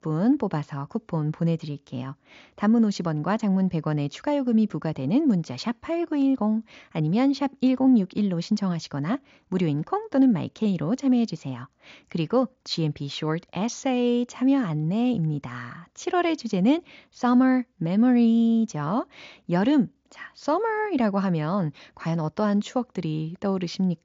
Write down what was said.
5분 뽑아서 쿠폰 보내 드릴게요. 단문 50원과 장문 100원의 추가 요금이 부과되는 문자 샵8910 아니면 샵 1061로 신청하시거나 무료인 콩 또는 마이케이로 참여해 주세요. 그리고 GMP Short Essay 참여 안내입니다. 7월의 주제는 Summer Memory죠. 여름, 자, Summer이라고 하면 과연 어떠한 추억들이